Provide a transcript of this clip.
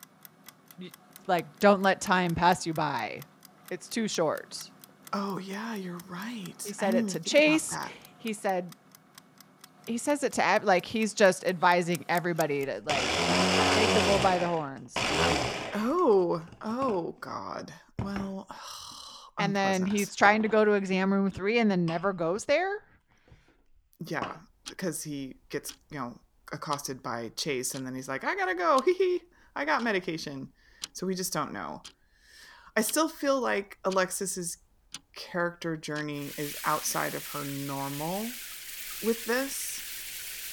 like don't let time pass you by it's too short oh yeah you're right he said it to chase it he said he says it to like he's just advising everybody to like take the bull by the horns oh oh god well oh, and then he's trying to go to exam room three and then never goes there yeah because he gets you know accosted by chase and then he's like i gotta go he he i got medication so we just don't know. I still feel like Alexis's character journey is outside of her normal with this.